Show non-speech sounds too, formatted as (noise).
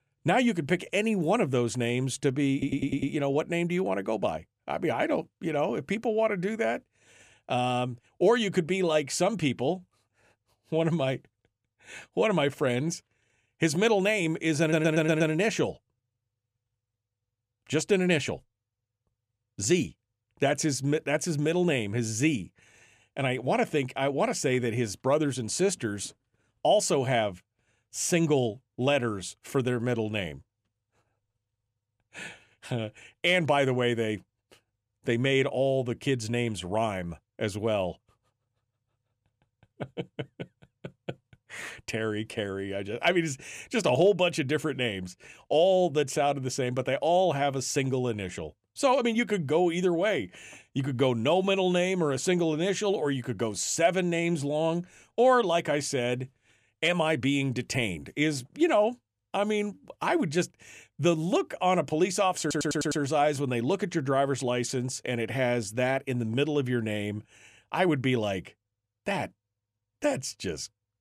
Now you could pick any one of those names to be. You know, what name do you want to go by? I mean, I don't. You know, if people want to do that, um, or you could be like some people one of my one of my friends, his middle name is an initial. just an initial. Z. that's his that's his middle name, his Z. and I want to think I want to say that his brothers and sisters also have single letters for their middle name. (laughs) and by the way, they they made all the kids' names rhyme as well. (laughs) Terry Carrie. I just I mean it's just a whole bunch of different names, all that sounded the same, but they all have a single initial. So I mean you could go either way. You could go no middle name or a single initial, or you could go seven names long. Or like I said, am I being detained? Is you know, I mean, I would just the look on a police officer's eyes when they look at your driver's license and it has that in the middle of your name, I would be like, that that's just